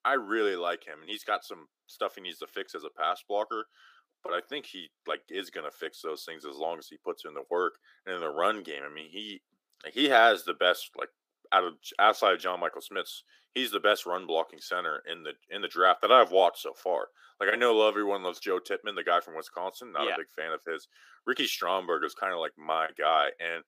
I really like him, and he's got some stuff he needs to fix as a pass blocker. But I think he like is going to fix those things as long as he puts in the work and in the run game. I mean, he like, he has the best like out of outside of John Michael Smiths. He's the best run blocking center in the in the draft that I've watched so far. Like I know, everyone loves Joe Titman, the guy from Wisconsin. Not yeah. a big fan of his. Ricky Stromberg is kind of like my guy, and